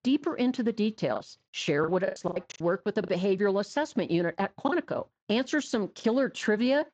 deeper into the details, share what it's like to work with a behavioral assessment unit at Quantico, answer some killer trivia,